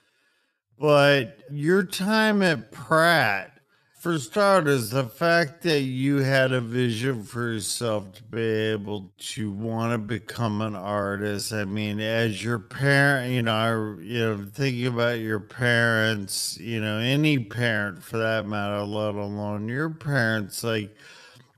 But your time at Pratt, for starters, the fact that you had a vision for yourself to be able to want to become an artist—I mean, as your parent, you know, I, you know, thinking about your parents, you know, any parent for that matter, let alone your parents—like